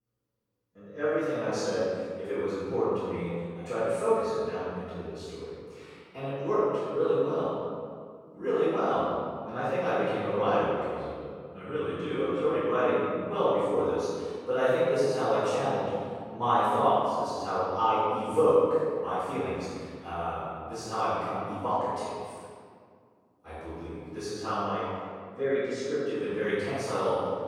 And everything I said, if it was important to me, I tried to focus it down into this story. And it worked really well. Really well. And I think I became a writer because of it. I really do. I was already writing well before this, but I think this is how I channeled my thoughts. This is how I evoke my feelings. Uh, this is how I become evocative. I believe. This is how my very descriptive and very tensile